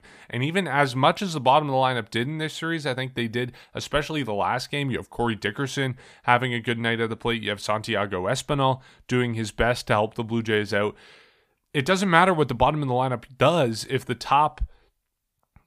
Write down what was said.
And even as much as the bottom of the lineup did in this series, I think they did. Especially the last game, you have Corey Dickerson having a good night at the plate. You have Santiago Espinal doing his best to help the Blue Jays out. It doesn't matter what the bottom of the lineup does if the top